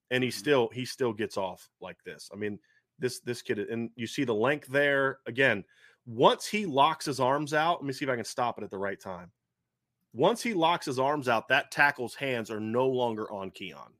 and he still mm-hmm. he still gets off like this. I mean, this this kid and you see the length there again. Once he locks his arms out, let me see if I can stop it at the right time. Once he locks his arms out, that tackle's hands are no longer on Keon.